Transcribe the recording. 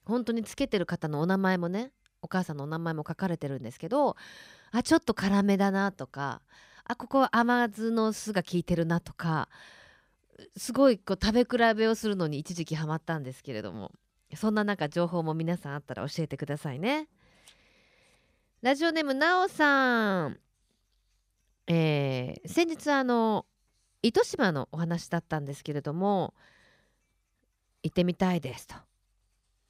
本当につけてる方のお名前もねお母さんのお名前も書かれてるんですけどあちょっと辛めだなとかあここは甘酢の酢が効いてるなとかすごいこう食べ比べをするのに一時期ハマったんですけれどもそんな,なん情報も皆さんあったら教えてくださいね。ラジオネームなおさん、えー、先日あの糸島のお話だったんですけれども行ってみたいですと